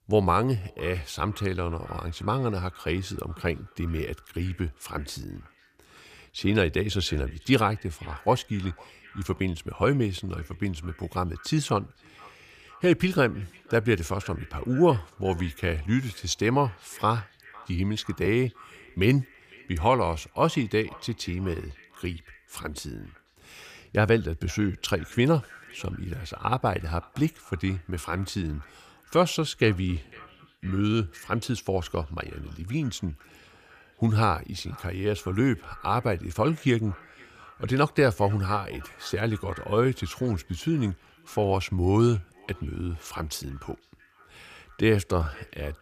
hvor mange af samtalerne og arrangementerne har kredset omkring det med at gribe fremtiden. Senere i dag så sender vi direkte fra Roskilde i forbindelse med højmessen og i forbindelse med programmet Tidshånd. Her i Pilgrim der bliver det først om et par uger, hvor vi kan lytte til stemmer fra de himmelske dage, men vi holder os også i dag til temaet Grib Fremtiden. Jeg har valgt at besøge tre kvinder, som i deres arbejde har blik for det med fremtiden, Først så skal vi møde fremtidsforsker Marianne Levinsen. Hun har i sin karrieres forløb arbejdet i Folkekirken, og det er nok derfor, hun har et særligt godt øje til troens betydning for vores måde at møde fremtiden på. Derefter er